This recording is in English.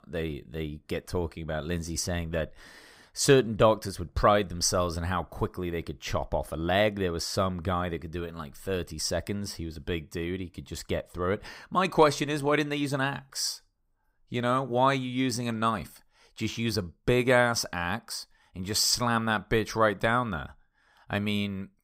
they, they get talking about lindsay saying that certain doctors would pride themselves on how quickly they could chop off a leg there was some guy that could do it in like 30 seconds he was a big dude he could just get through it my question is why didn't they use an axe you know why are you using a knife just use a big ass axe and just slam that bitch right down there i mean